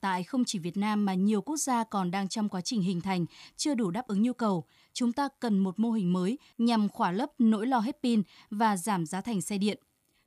không chỉ việt nam mà nhiều quốc gia còn đang trong quá trình hình thành chưa đủ đáp ứng nhu cầu chúng ta cần một mô hình mới nhằm khỏa lấp nỗi lo hết pin và giảm giá thành xe điện